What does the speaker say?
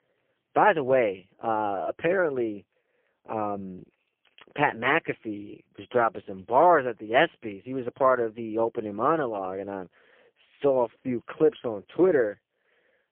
By the way, uh, apparently. Um, Pat McAfee was dropping some bars at the ESPYs. He was a part of the opening monologue. And I saw a few clips on Twitter